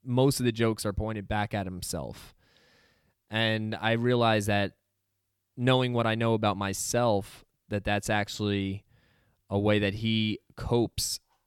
most of the jokes are pointed back at himself. And I realize that knowing what I know about myself that that's actually a way that he copes